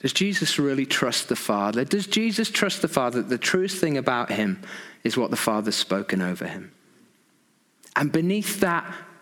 Jesus really trust the Father? Does Jesus trust the Father that the truest thing about him is what the Father has spoken over him? And beneath that